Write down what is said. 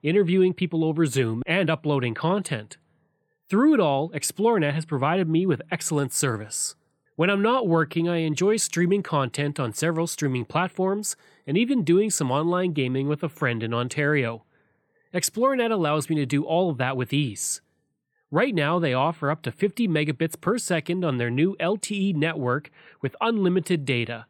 interviewing people over Zoom, and uploading content. Through it all, ExplorNet has provided me with excellent service. When I'm not working, I enjoy streaming content on several streaming platforms and even doing some online gaming with a friend in Ontario. Explorenet allows me to do all of that with ease. Right now they offer up to 50 megabits per second on their new LTE network with unlimited data.